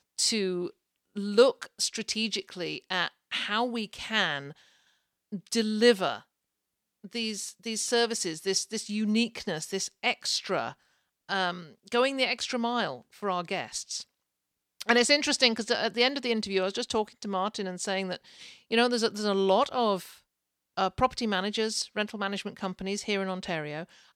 to look strategically at how we can deliver. These these services, this this uniqueness, this extra, um, going the extra mile for our guests, and it's interesting because at the end of the interview, I was just talking to Martin and saying that, you know, there's a, there's a lot of uh, property managers, rental management companies here in Ontario,